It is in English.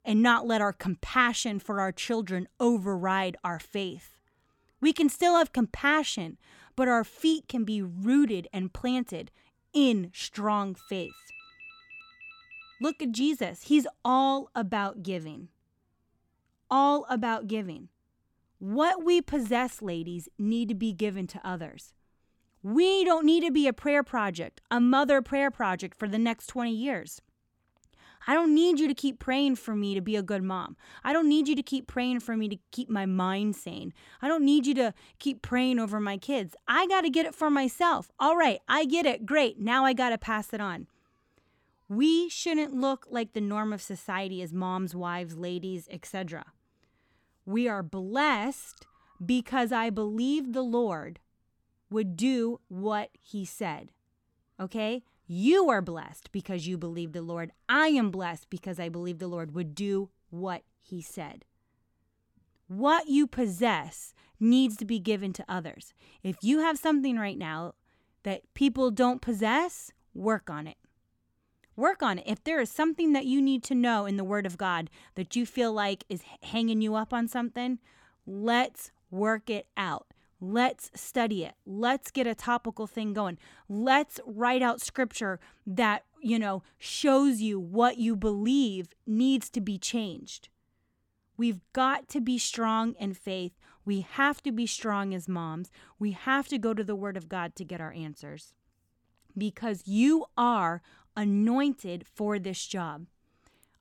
and not let our compassion for our children override our faith. We can still have compassion, but our feet can be rooted and planted in strong faith. Look at Jesus, he's all about giving. All about giving. What we possess, ladies, need to be given to others. We don't need to be a prayer project, a mother prayer project for the next 20 years. I don't need you to keep praying for me to be a good mom. I don't need you to keep praying for me to keep my mind sane. I don't need you to keep praying over my kids. I got to get it for myself. All right, I get it. Great. Now I got to pass it on. We shouldn't look like the norm of society as mom's wives, ladies, etc. We are blessed because I believe the Lord would do what he said. Okay? You are blessed because you believe the Lord. I am blessed because I believe the Lord would do what he said. What you possess needs to be given to others. If you have something right now that people don't possess, work on it. Work on it. If there is something that you need to know in the word of God that you feel like is hanging you up on something, let's work it out. Let's study it. Let's get a topical thing going. Let's write out scripture that, you know, shows you what you believe needs to be changed. We've got to be strong in faith. We have to be strong as moms. We have to go to the word of God to get our answers because you are anointed for this job.